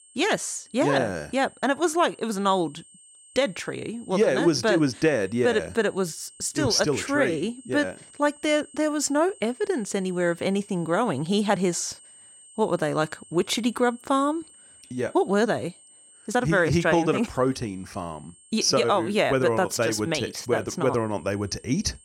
Yes. Yeah. Yeah. yeah. And it was like it was an old dead tree yeah it was it? But, it was dead yeah but it, but it, was, still it was still a tree, a tree. but yeah. like there there was no evidence anywhere of anything growing he had his what were they like witchetty grub farm yeah what were they is that a he, very Australian he called it thing? a protein farm y- so yeah, oh yeah whether or not they were to eat